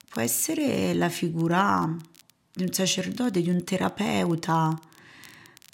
può essere la figura di un sacerdote, di un terapeuta,